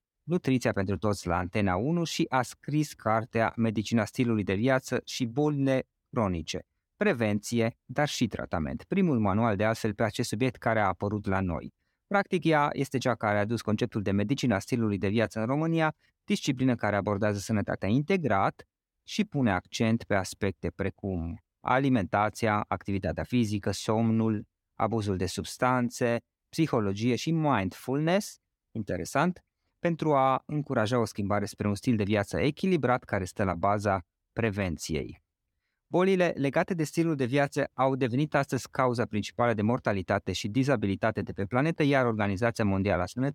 Nutriția pentru toți la Antena 1 și a scris cartea Medicina stilului de viață și bolne cronice, prevenție, dar și tratament, primul manual de astfel pe acest subiect care a apărut la noi. Practic, ea este cea care a adus conceptul de medicina stilului de viață în România, disciplină care abordează sănătatea integrat și pune accent pe aspecte precum alimentația, activitatea fizică, somnul, abuzul de substanțe, psihologie și mindfulness, interesant, pentru a încuraja o schimbare spre un stil de viață echilibrat care stă la baza prevenției. Bolile legate de stilul de viață au devenit astăzi cauza principală de mortalitate și dizabilitate de pe planetă, iar Organizația Mondială a